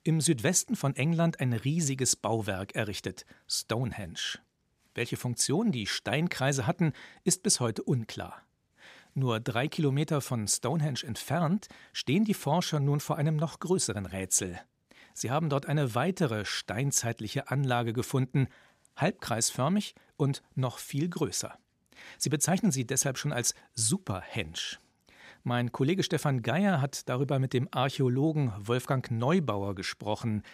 im Südwesten von England ein riesiges Bauwerk errichtet, Stonehenge. Welche Funktion die Steinkreise hatten, ist bis heute unklar. Nur drei Kilometer von Stonehenge entfernt, stehen die Forscher nun vor einem noch größeren Rätsel. Sie haben dort eine weitere steinzeitliche Anlage gefunden, halbkreisförmig und noch viel größer. Sie bezeichnen sie deshalb schon als Superhenge. Mein Kollege Stefan Geier hat darüber mit dem Archäologen Wolfgang Neubauer gesprochen.